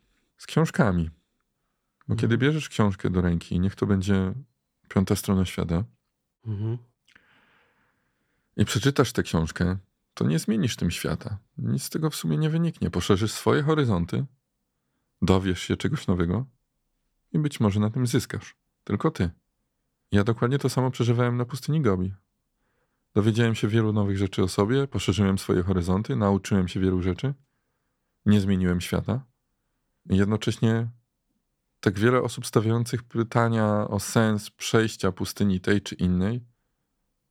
Z książkami. Bo hmm. kiedy bierzesz książkę do ręki, niech to będzie piąta strona świata, hmm. i przeczytasz tę książkę, to nie zmienisz tym świata. Nic z tego w sumie nie wyniknie. Poszerzysz swoje horyzonty, dowiesz się czegoś nowego i być może na tym zyskasz. Tylko ty. Ja dokładnie to samo przeżywałem na pustyni Gobi. Dowiedziałem się wielu nowych rzeczy o sobie, poszerzyłem swoje horyzonty, nauczyłem się wielu rzeczy, nie zmieniłem świata. Jednocześnie tak wiele osób stawiających pytania o sens przejścia pustyni, tej czy innej,